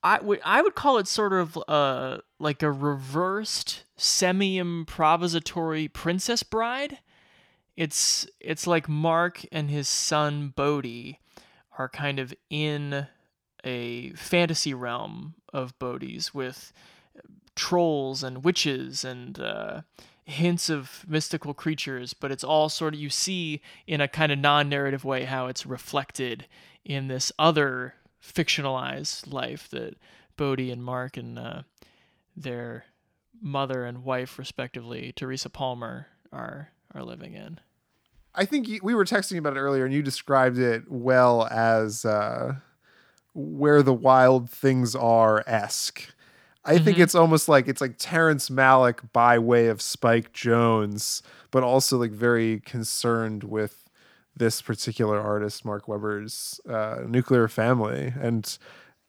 I, w- I would call it sort of a, like a reversed... Semi improvisatory princess bride. It's it's like Mark and his son Bodhi are kind of in a fantasy realm of Bodhi's with trolls and witches and uh, hints of mystical creatures, but it's all sort of, you see in a kind of non narrative way how it's reflected in this other fictionalized life that Bodhi and Mark and uh, their mother and wife respectively teresa palmer are, are living in i think we were texting about it earlier and you described it well as uh, where the wild things are esque i mm-hmm. think it's almost like it's like terrence malick by way of spike jones but also like very concerned with this particular artist mark weber's uh, nuclear family and